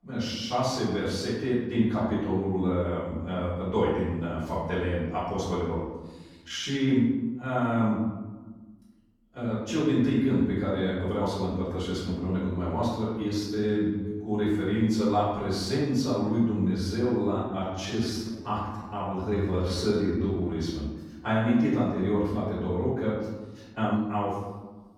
șase versete din capitolul 2 din Faptele Apostolilor. Și... Cel din tâi gând pe care vreau să-l împărtășesc împreună cu dumneavoastră este cu referință la prezența lui Dumnezeu la acest act al revărsării Duhului Sfânt. Ai amintit anterior, frate Doru, că um, au,